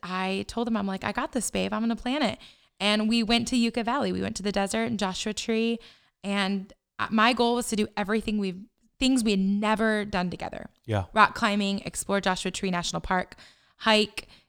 I told him, I'm like, I got this, babe. I'm gonna plan it. And we went to Yucca Valley. We went to the desert and Joshua Tree. And my goal was to do everything we've things we had never done together. Yeah. Rock climbing, explore Joshua Tree National Park, hike,